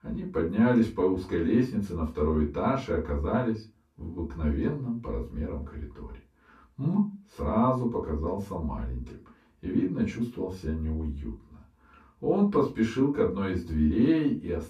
Они поднялись по узкой лестнице на второй этаж и оказались в обыкновенном по размерам коридоре. М сразу показался маленьким и, видно, чувствовал себя неуютно. Он поспешил к одной из дверей и